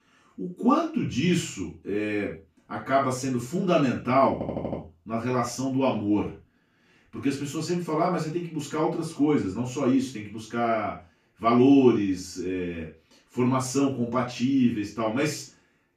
O quanto disso é acaba sendo fundamental na relação do amor? Porque as pessoas sempre falam: ah, mas você tem que buscar outras coisas, não só isso, tem que buscar valores, é, formação compatíveis, tal. Mas